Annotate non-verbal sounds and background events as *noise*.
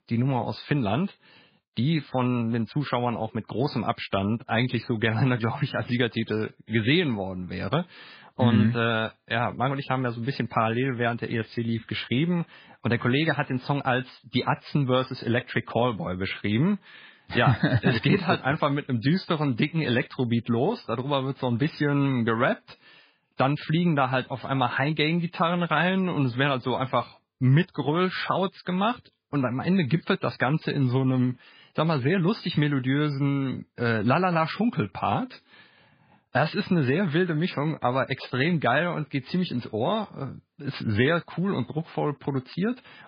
die Nummer aus Finnland, die von den Zuschauern auch mit großem Abstand eigentlich so gerne, glaube ich, als Siegertitel gesehen worden wäre. Mhm. Und äh, ja, Marco und ich haben ja so ein bisschen parallel während der ESC lief geschrieben. Und der Kollege hat den Song als die Atzen versus Electric Callboy beschrieben. Ja, *laughs* es geht halt einfach mit einem düsteren, dicken Elektrobeat los. Darüber wird so ein bisschen gerappt. Dann fliegen da halt auf einmal high gain gitarren rein und es werden halt so einfach mit shouts gemacht. Und am Ende gipfelt das Ganze in so einem, sag mal, sehr lustig-melodiösen äh, Lalala-Schunkel-Part. Es ist eine sehr wilde Mischung, aber extrem geil und geht ziemlich ins Ohr. Ist sehr cool und druckvoll produziert.